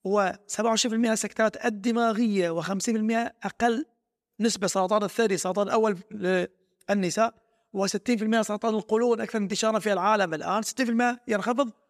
و 27% سكتات الدماغية و 50% أقل نسبة سرطان الثدي سرطان الأول للنساء و60% سرطان القولون اكثر انتشارا في العالم الان 60% ينخفض